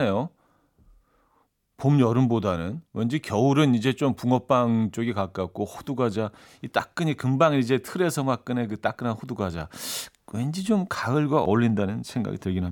봄, 여름보다는, 왠지 겨울은 이제 좀 붕어빵 쪽이 가깝고, 호두과자, 이 따끈이 금방 이제 틀에서 막 꺼내 그 따끈한 호두과자. 왠지 좀 가을과 어울린다는 생각이 들긴